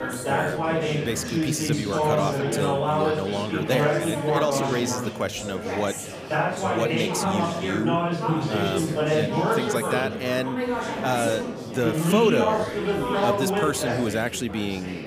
where you, basically pieces mm-hmm. of you are cut off until you are no longer there and it it also raises the question of what what makes you you. Mm-hmm. Um, sure. and things like that. And, uh, the photo of this person who was actually being,